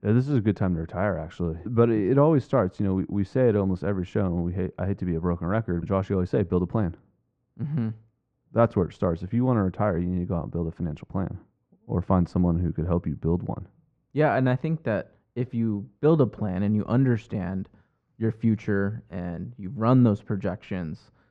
Yeah, this is a good time to retire, actually. But it always starts, you know, we, we say it almost every show, and we hate, I hate to be a broken record, but Josh, you always say, build a plan. Mm-hmm. That's where it starts. If you want to retire, you need to go out and build a financial plan or find someone who could help you build one. Yeah, and I think that if you build a plan and you understand your future and you run those projections,